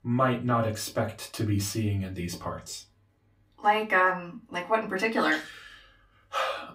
might not expect to be seeing in these parts like um like what in particular